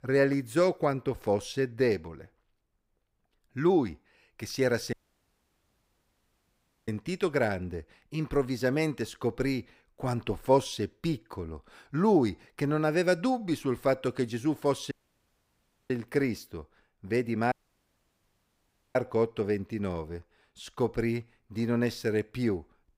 realizzò quanto fosse debole. Lui che si era sentito grande, improvvisamente scoprì quanto fosse piccolo. Lui che non aveva dubbi sul fatto che Gesù fosse il Cristo, vedi Marco 8:29, scoprì di non essere più.